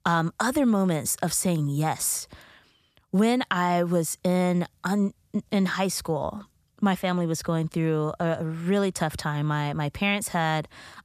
um, other moments of saying yes when i was in un, in high school my family was going through a, a really tough time my my parents had